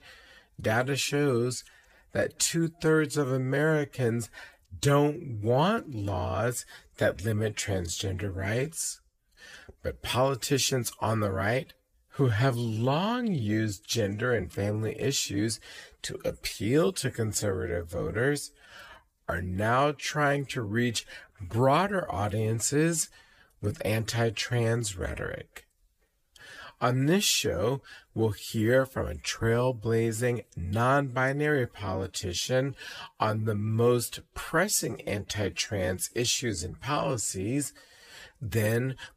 data shows that two thirds of Americans don't want laws that limit transgender rights. But politicians on the right, who have long used gender and family issues to appeal to conservative voters, are now trying to reach broader audiences with anti trans rhetoric. On this show, we'll hear from a trailblazing non-binary politician on the most pressing anti-trans issues and policies. Then